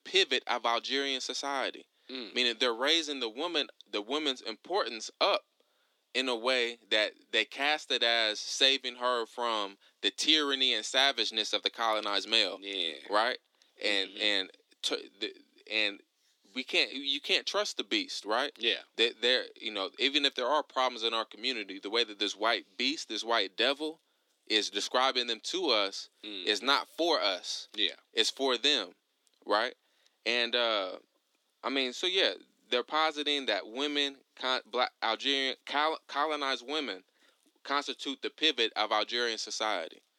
pivot of Algerian society mm. meaning they're raising the woman the woman's importance up in a way that they cast it as saving her from the tyranny and savageness of the colonized male yeah right and mm-hmm. and t- the, and we can't you can't trust the beast right yeah they, they're you know even if there are problems in our community the way that this white beast this white devil is describing them to us mm. is not for us yeah it's for them right and uh i mean so yeah they're positing that women black algerian colonized women constitute the pivot of algerian society